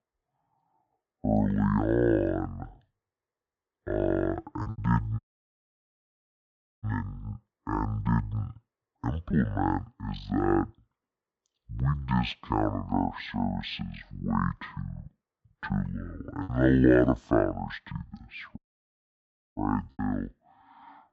early on uh, and didn't in, and didn't implement is that we discounted our services way too too low and a lot of founders do this right they'll